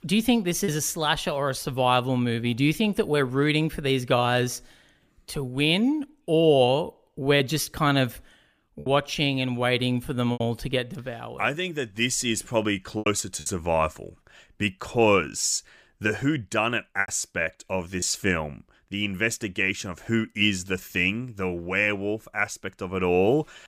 do you think this is a slasher or a survival movie? Do you think that we're rooting for these guys to win or we're just kind of watching and waiting for them all to get devoured? I think that this is probably closer to survival because the who done it aspect of this film the investigation of who is the thing the werewolf aspect of it all